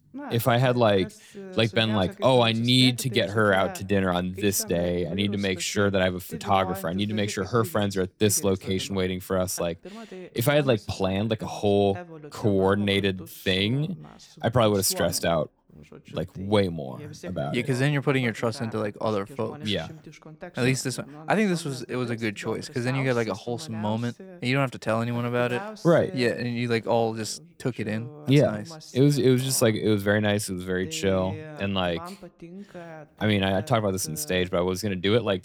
If I had like like been like, "Oh, I need to get her out to dinner on this day. I need to make sure that I have a photographer. I need to make sure her friends are at this location waiting for us." Like if I had like planned like a whole coordinated thing, I probably would have stressed out like way more about yeah, cause it. Yeah, cuz then you're putting your trust into like other folks. Yeah at least this one i think this was it was a good choice because then you get like a wholesome moment and you don't have to tell anyone about it right yeah and you like all just took it in That's yeah nice. it was it was just like it was very nice it was very chill and like i mean i, I talked about this on stage but i was gonna do it